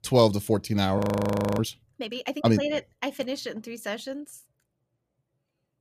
twelve to fourteen hours. Maybe I think I, I mean, played it. I finished it in three sessions.